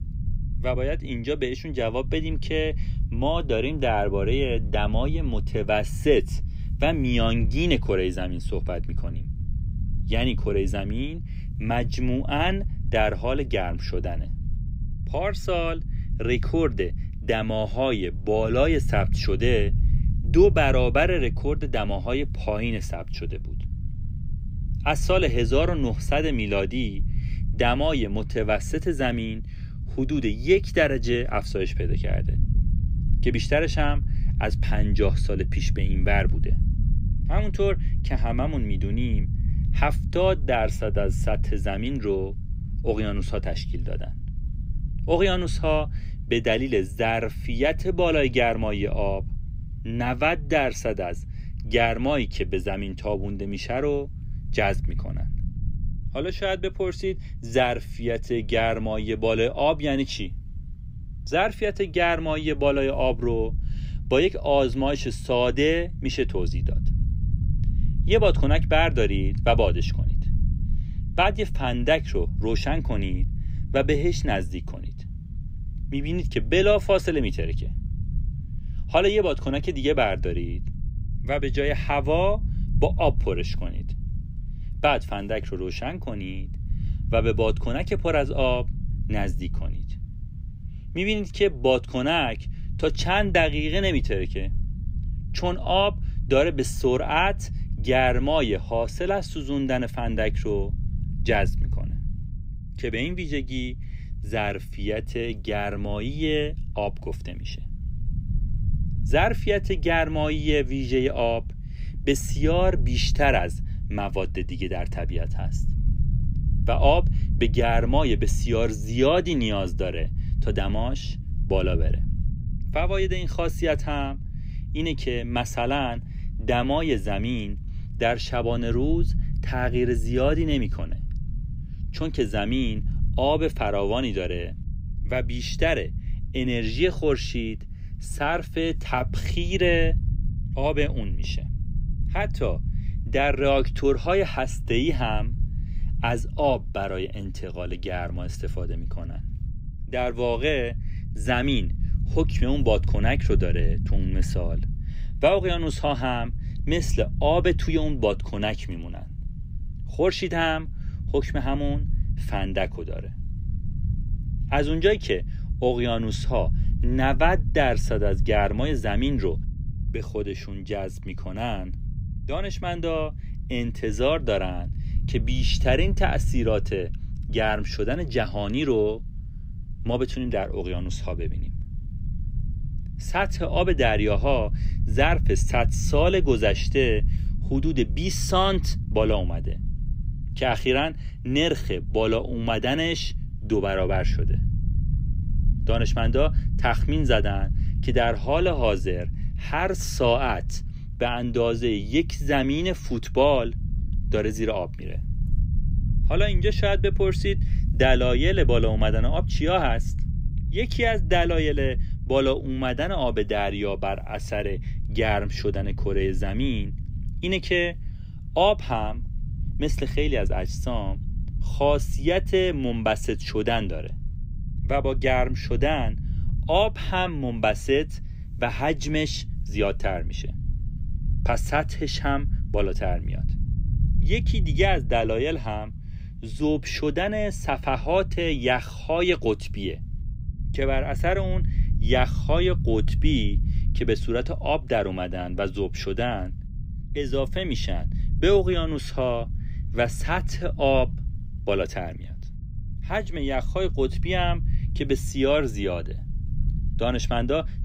و باید اینجا بهشون جواب بدیم که ما داریم درباره دمای متوسط و میانگین کره زمین صحبت می کنیم. یعنی کره زمین مجموعا در حال گرم شدنه. پارسال رکورد دماهای بالای ثبت شده دو برابر رکورد دماهای پایین ثبت شده بود. از سال 1900 میلادی دمای متوسط زمین حدود یک درجه افزایش پیدا کرده که بیشترش هم از پنجاه سال پیش به این ور بوده همونطور که هممون میدونیم هفتاد درصد از سطح زمین رو اقیانوس ها تشکیل دادن اقیانوس ها به دلیل ظرفیت بالای گرمای آب 90 درصد از گرمایی که به زمین تابونده میشه رو جذب میکنند حالا شاید بپرسید ظرفیت گرمایی بالای آب یعنی چی؟ ظرفیت گرمایی بالای آب رو با یک آزمایش ساده میشه توضیح داد. یه بادکنک بردارید و بادش کنید. بعد یه فندک رو روشن کنید و بهش نزدیک کنید. میبینید که بلا فاصله میترکه. حالا یه بادکنک دیگه بردارید و به جای هوا با آب پرش کنید. بعد فندک رو روشن کنید و به بادکنک پر از آب نزدیک کنید میبینید که بادکنک تا چند دقیقه نمیترکه چون آب داره به سرعت گرمای حاصل از سوزوندن فندک رو جذب میکنه که به این ویژگی ظرفیت گرمایی آب گفته میشه ظرفیت گرمایی ویژه آب بسیار بیشتر از مواد دیگه در طبیعت هست و آب به گرمای بسیار زیادی نیاز داره تا دماش بالا بره فواید این خاصیت هم اینه که مثلا دمای زمین در شبانه روز تغییر زیادی نمیکنه چون که زمین آب فراوانی داره و بیشتر انرژی خورشید صرف تبخیر آب اون میشه حتی در راکتورهای هستهی هم از آب برای انتقال گرما استفاده می کنن. در واقع زمین حکم اون بادکنک رو داره تو اون مثال و اقیانوس ها هم مثل آب توی اون بادکنک می مونن. خورشید هم حکم همون فندک رو داره. از اونجایی که اقیانوس ها 90 درصد از گرمای زمین رو به خودشون جذب می کنن, دانشمندا انتظار دارند که بیشترین تاثیرات گرم شدن جهانی رو ما بتونیم در اقیانوس ها ببینیم سطح آب دریاها ظرف 100 سال گذشته حدود 20 سانت بالا اومده که اخیرا نرخ بالا اومدنش دو برابر شده دانشمندا تخمین زدن که در حال حاضر هر ساعت به اندازه یک زمین فوتبال داره زیر آب میره. حالا اینجا شاید بپرسید دلایل بالا اومدن آب چیا هست؟ یکی از دلایل بالا اومدن آب دریا بر اثر گرم شدن کره زمین اینه که آب هم مثل خیلی از اجسام خاصیت منبسط شدن داره. و با گرم شدن آب هم منبسط و حجمش زیادتر میشه. پس سطحش هم بالاتر میاد یکی دیگه از دلایل هم زوب شدن صفحات یخهای قطبیه که بر اثر اون یخهای قطبی که به صورت آب در اومدن و زوب شدن اضافه میشن به اقیانوس و سطح آب بالاتر میاد حجم یخهای قطبی هم که بسیار زیاده دانشمندا